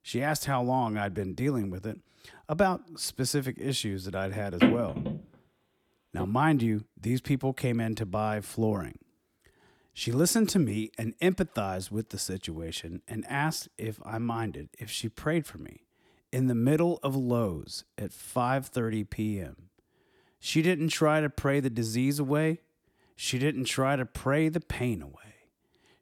She asked how long I'd been dealing with it, about specific issues that I'd had as well. Now mind you, these people came in to buy flooring. She listened to me and empathized with the situation and asked if I minded if she prayed for me in the middle of Lowe's at 5:30 p.m. She didn't try to pray the disease away. She didn't try to pray the pain away.